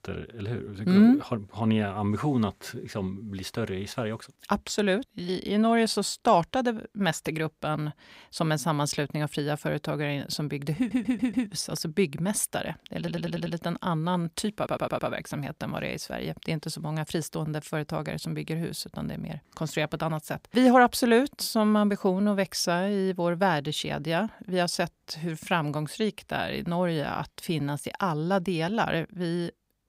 eller hur? Mm. Har, har ni ambition att liksom bli större i Sverige också? Absolut. I, i Norge så startade Mästergruppen som en sammanslutning av fria företagare som byggde hus, alltså byggmästare. Det är lite en liten annan typ av verksamhet än vad det är i Sverige. Det är inte så många fristående företagare som bygger hus, utan det är mer konstruerat på ett annat sätt. Vi har absolut som ambition att växa i vår värdekedja. Vi har sett hur framgångsrikt det är i Norge att finnas i alla delar. Vi